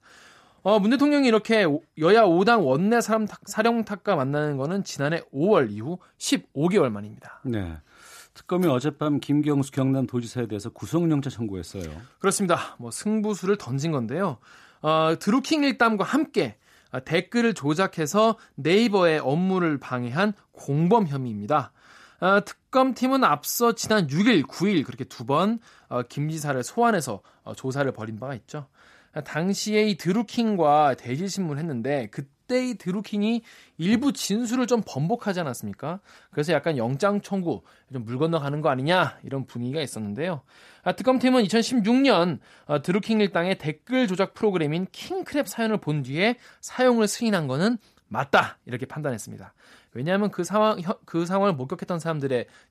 어, 문 대통령이 이렇게 여야 5당 원내 사람 사령탁과 만나는 거는 지난해 5월 이후 15개월 만입니다. 네. 특검이 어젯밤 김경수 경남 도지사에 대해서 구속영장 청구했어요. 그렇습니다. 뭐 승부수를 던진 건데요. 어, 드루킹 일담과 함께 댓글을 조작해서 네이버의 업무를 방해한 공범 혐의입니다. 아 어, 특검팀은 앞서 지난 6일, 9일 그렇게 두번 어, 김지사를 소환해서 어, 조사를 벌인 바가 있죠. 당시에 이 드루킹과 대질 신문했는데 을 그때 이 드루킹이 일부 진술을 좀 번복하지 않았습니까? 그래서 약간 영장 청구 좀물 건너가는 거 아니냐 이런 분위기가 있었는데요. 아 특검 팀은 2016년 어, 드루킹 일당의 댓글 조작 프로그램인 킹크랩 사연을 본 뒤에 사용을 승인한 거는 맞다 이렇게 판단했습니다. 왜냐하면 그 상황 그 상황을 목격했던 사람들의